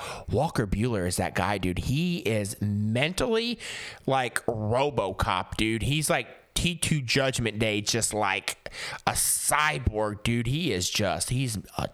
Walker Bueller is that guy, dude. He is mentally like Robocop, dude. He's like T2 Judgment Day, just like a cyborg, dude. He is just, he's a